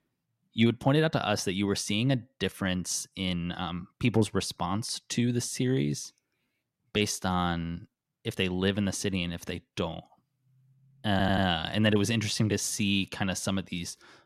you had pointed out to us that you were seeing a difference in um, people's response to the series based on if they live in the city and if they don't, uh, and that it was interesting to see kind of some of these